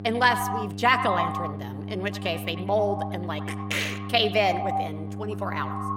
unless we've jack o' lanterned them, in which case they mold and like cave in within 24 hours.